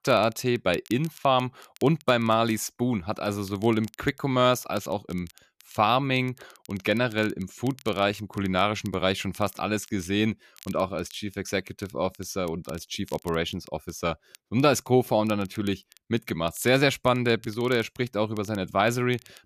bei Infarm und bei Marley Spoon. Hat also sowohl im Quick Commerce als auch im Farming und generell im Food-Bereich, im kulinarischen Bereich schon fast alles gesehen. Und auch als Chief Executive Officer und als Chief Operations Officer. Und als Co-Founder natürlich Mitgemacht. Sehr, sehr spannende Episode. Er spricht auch über sein